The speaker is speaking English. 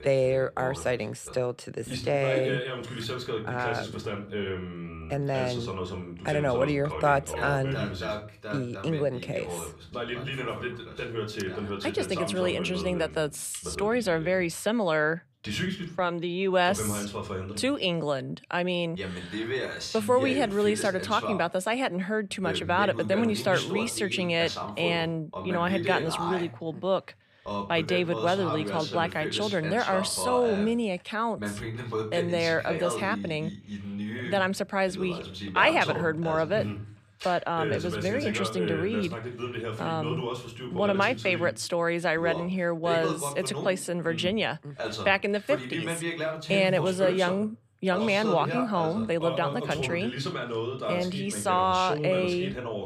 there are sightings still to this day. um, and then, I don't know, what are your thoughts on the England case? i just think it's really interesting that the stories are very similar from the us to england i mean before we had really started talking about this i hadn't heard too much about it but then when you start researching it and you know i had gotten this really cool book by david weatherly called black eyed children there are so many accounts in there of this happening that i'm surprised we i haven't heard more of it but um, it was very interesting to read um, one of my favorite stories I read in here was it took place in Virginia mm. back in the 50s and it was a young young man walking home they lived out in the country and he saw a